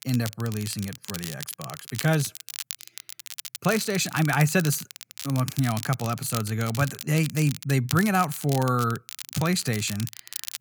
end up releasing it for the xbox because playstation i mean i said this you know a couple episodes ago but they they, they bring it out for playstation